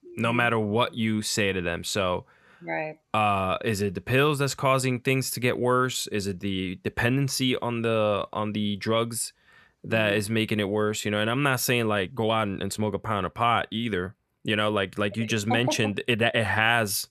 no matter what you say to them. So, right. uh, is it the pills that's causing things to get worse? Is it the dependency on the, on the drugs that mm-hmm. is making it worse? You know, and I'm not saying like go out and, and smoke a pound of pot either, you know, like, like you just mentioned it, that it has,